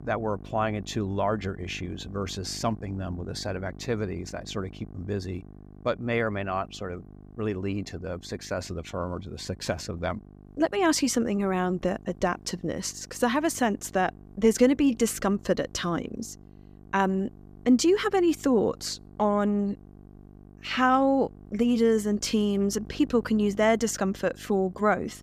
that we're applying it to larger issues versus something them with a set of activities that sort of keep them busy, but may or may not sort of really lead to the success of the firm or to the success of them. Let me ask you something around the adaptiveness, because I have a sense that there's going to be discomfort at times. Um, and do you have any thoughts on how leaders and teams and people can use their discomfort for growth?